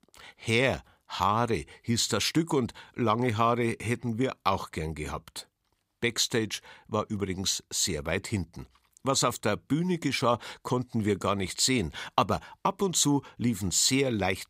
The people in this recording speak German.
Herr, Haare hieß das Stück und lange Haare hätten wir auch gern gehabt. Backstage war übrigens sehr weit hinten. Was auf der Bühne geschah, konnten wir gar nicht sehen, aber ab und zu liefen sehr leicht